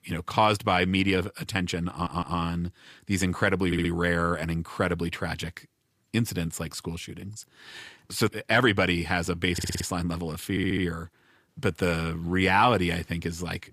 you know caused by media attention on these incredibly rare and incredibly tragic incidents like school shootings. So everybody has a baseline level of fear. But the reality I think is like,